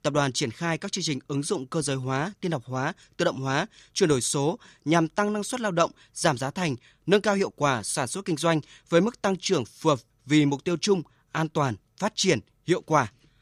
tập đoàn triển khai các chương trình ứng dụng cơ giới hóa, tiên học hóa, tự động hóa, chuyển đổi số nhằm tăng năng suất lao động, giảm giá thành, nâng cao hiệu quả sản xuất kinh doanh với mức tăng trưởng phù hợp vì mục tiêu chung an toàn, phát triển, hiệu quả.